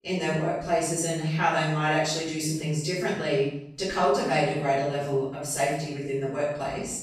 In their workplaces and how they might actually do some things differently to cultivate a greater level of safety within the workplace.